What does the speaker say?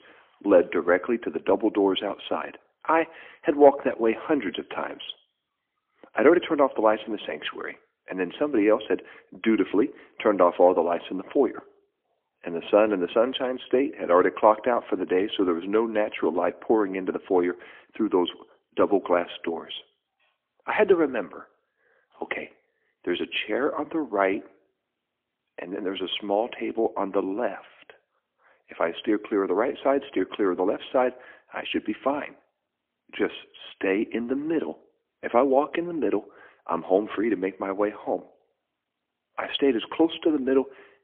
led directly to the double doors outside. i had walked that way hundreds of times. i'd already turned off the lights in the sanctuary and then somebody else had dutifully turned off all the lights in the foyer. And the sun in the sunshine state had already clocked out for the day, so there was no natural light pouring into the foyer through those double glass doors. I had to remember okay, there's a chair on the right, and then there's a small table on the left. If I steer clear of the right side, steer clear of the left side, I should be fine. Just stay in the middle. If I walk in the middle, I'm home free to make my way home. I stayed as close to the middle.